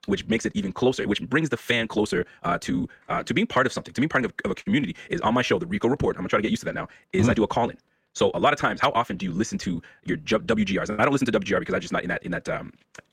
Which makes it even closer. Which brings the fan closer uh, to uh, to being part of something, to being part of, of a community. Is on my show, the Rico Report. I'm gonna try to get used to that now. Is mm-hmm. I do a call in. So a lot of times, how often do you listen to your WGRs? And I don't listen to WGR because i just not in that in that. um